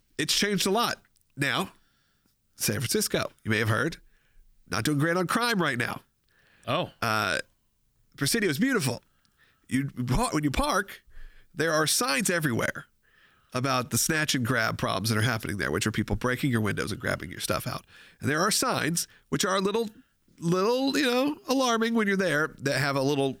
it's changed a lot now, san francisco, you may have heard, not doing great on crime right now. oh, uh, presidio is beautiful. You when you park, there are signs everywhere about the snatch and grab problems that are happening there, which are people breaking your windows and grabbing your stuff out. and there are signs, which are a little, little you know, alarming when you're there, that have a little,